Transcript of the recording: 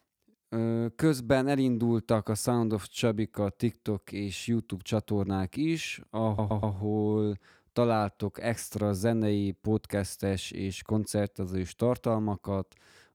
Közben elindultak a Sound of Chubbik a TikTok és YouTube csatornák is, ahol találtok extra zenei, podcastes és koncertezős tartalmakat